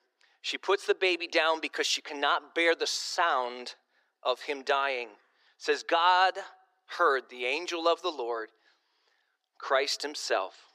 she puts the baby down because she cannot bear the sound of him dying it says god heard the angel of the lord christ himself